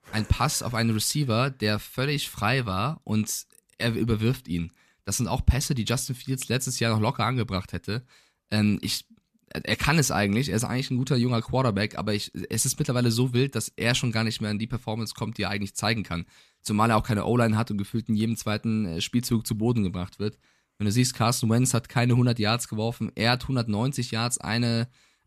ein Pass auf einen Receiver, der völlig frei war und er überwirft ihn. Das sind auch Pässe, die Justin Fields letztes Jahr noch locker angebracht hätte. Ähm, ich er kann es eigentlich. Er ist eigentlich ein guter, junger Quarterback, aber ich, es ist mittlerweile so wild, dass er schon gar nicht mehr an die Performance kommt, die er eigentlich zeigen kann. Zumal er auch keine O-Line hat und gefühlt in jedem zweiten Spielzug zu Boden gebracht wird. Wenn du siehst, Carson Wentz hat keine 100 Yards geworfen. Er hat 190 Yards, eine,